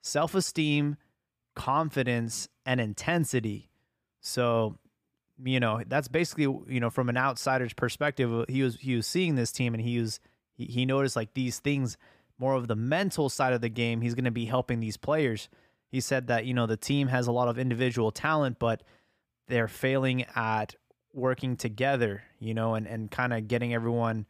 self-esteem, confidence, and intensity. So you know, that's basically you know from an outsider's perspective, he was he was seeing this team and he was he noticed like these things more of the mental side of the game, he's gonna be helping these players. He said that you know the team has a lot of individual talent, but they're failing at working together, you know, and and kind of getting everyone